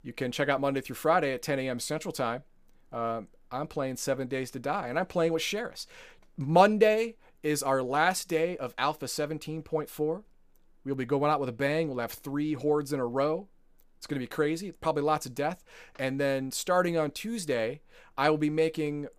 you can check out monday through friday at 10 a.m central time uh, i'm playing seven days to die and i'm playing with sheriffs monday is our last day of alpha 17.4 we'll be going out with a bang we'll have three hordes in a row it's gonna be crazy probably lots of death and then starting on tuesday i will be making